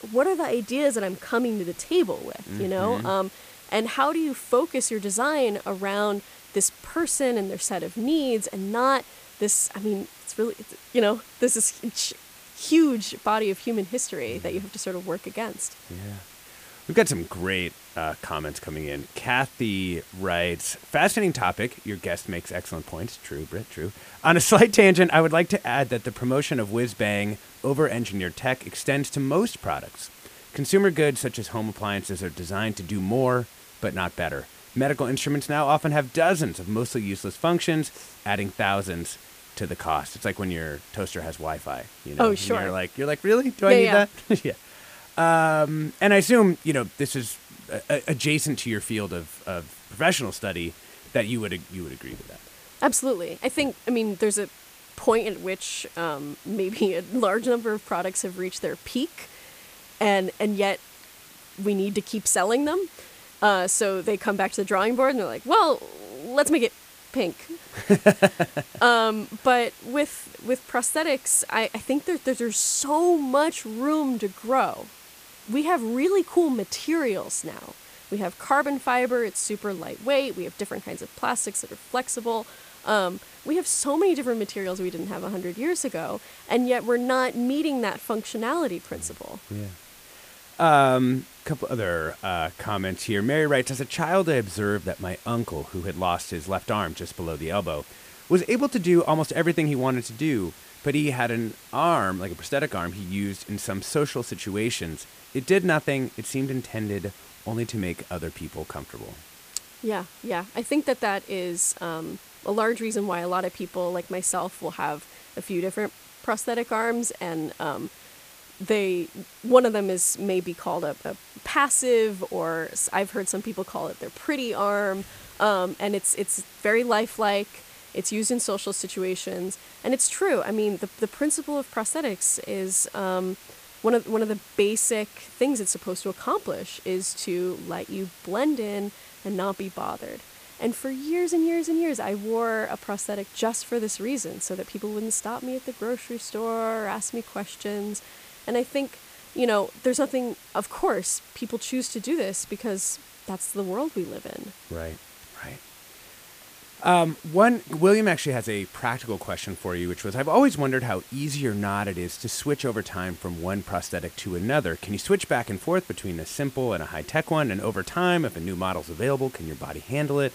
what are the ideas that I'm coming to the table with, Mm -hmm. you know? Um, And how do you focus your design around this person and their set of needs, and not this? I mean, it's really you know, this is huge body of human history yeah. that you have to sort of work against yeah we've got some great uh, comments coming in kathy writes fascinating topic your guest makes excellent points true brit true on a slight tangent i would like to add that the promotion of whiz bang over engineered tech extends to most products consumer goods such as home appliances are designed to do more but not better medical instruments now often have dozens of mostly useless functions adding thousands to the cost, it's like when your toaster has Wi-Fi. You know, oh, sure. you like, you're like, really? Do I yeah, need yeah. that? yeah. Um, and I assume you know this is a, a adjacent to your field of of professional study that you would you would agree with that. Absolutely. I think. Yeah. I mean, there's a point at which um, maybe a large number of products have reached their peak, and and yet we need to keep selling them, uh, so they come back to the drawing board, and they're like, well, let's make it. Pink, um, but with with prosthetics, I, I think there, there there's so much room to grow. We have really cool materials now. We have carbon fiber; it's super lightweight. We have different kinds of plastics that are flexible. Um, we have so many different materials we didn't have hundred years ago, and yet we're not meeting that functionality principle. Yeah um a couple other uh comments here Mary writes as a child i observed that my uncle who had lost his left arm just below the elbow was able to do almost everything he wanted to do but he had an arm like a prosthetic arm he used in some social situations it did nothing it seemed intended only to make other people comfortable yeah yeah i think that that is um a large reason why a lot of people like myself will have a few different prosthetic arms and um they, one of them is maybe called a, a passive, or I've heard some people call it their pretty arm, um, and it's it's very lifelike. It's used in social situations, and it's true. I mean, the the principle of prosthetics is um, one of one of the basic things it's supposed to accomplish is to let you blend in and not be bothered. And for years and years and years, I wore a prosthetic just for this reason, so that people wouldn't stop me at the grocery store or ask me questions. And I think, you know, there's nothing of course, people choose to do this because that's the world we live in. Right. Right. Um, one William actually has a practical question for you, which was I've always wondered how easy or not it is to switch over time from one prosthetic to another. Can you switch back and forth between a simple and a high tech one? And over time, if a new model's available, can your body handle it?